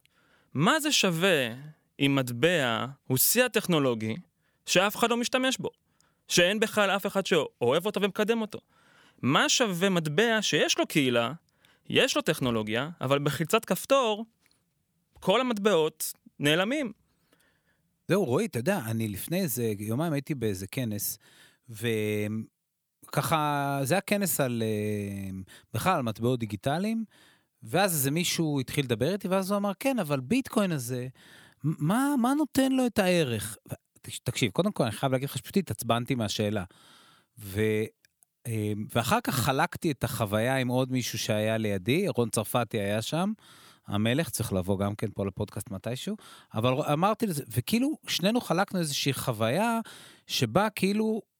מה זה שווה אם מטבע הוא שיא הטכנולוגי שאף אחד לא משתמש בו? שאין בכלל אף אחד שאוהב אותו ומקדם אותו? מה שווה מטבע שיש לו קהילה, יש לו טכנולוגיה, אבל בחיצת כפתור כל המטבעות נעלמים? זהו, רועי, אתה יודע, אני לפני איזה יומיים הייתי באיזה כנס, ו... ככה זה הכנס על בכלל על מטבעות דיגיטליים ואז איזה מישהו התחיל לדבר איתי ואז הוא אמר כן אבל ביטקוין הזה מה מה נותן לו את הערך. ו... תקשיב קודם כל אני חייב להגיד לך שפשוט התעצבנתי מהשאלה. ו... ואחר כך חלקתי את, את, את, את החוויה עם עוד מישהו שהיה לידי אהרון צרפתי היה שם המלך צריך לבוא גם כן פה לפודקאסט מתישהו אבל אמרתי לזה וכאילו שנינו חלקנו איזושהי חוויה שבה כאילו.